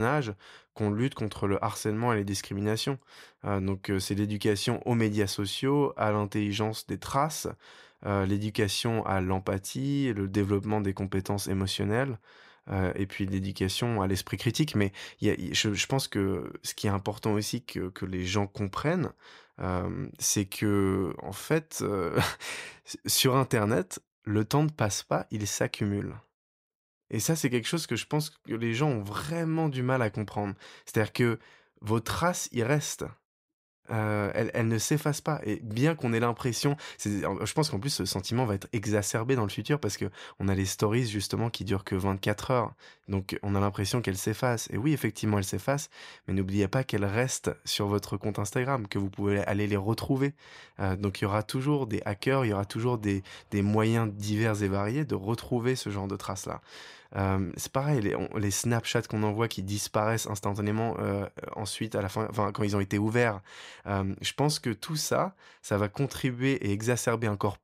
âge qu'on lutte contre le harcèlement et les discriminations euh, donc c'est l'éducation aux médias sociaux à l'intelligence des traces euh, l'éducation à l'empathie, le développement des compétences émotionnelles euh, et puis l'éducation à l'esprit critique. Mais y a, y, je, je pense que ce qui est important aussi que, que les gens comprennent, euh, c'est que en fait, euh, sur internet, le temps ne passe pas, il s'accumule. Et ça, c'est quelque chose que je pense que les gens ont vraiment du mal à comprendre. c'est à dire que vos traces y restent. Euh, elle, elle ne s'efface pas et bien qu'on ait l'impression c'est, je pense qu'en plus ce sentiment va être exacerbé dans le futur parce que on a les stories justement qui durent que 24 heures donc on a l'impression qu'elles s'effacent et oui effectivement elles s'effacent mais n'oubliez pas qu'elles restent sur votre compte instagram que vous pouvez aller les retrouver euh, donc il y aura toujours des hackers il y aura toujours des, des moyens divers et variés de retrouver ce genre de traces là. Euh, c'est pareil, les, les Snapchats qu'on envoie qui disparaissent instantanément euh, ensuite, à la fin, enfin, quand ils ont été ouverts. Euh, je pense que tout ça, ça va contribuer et exacerber encore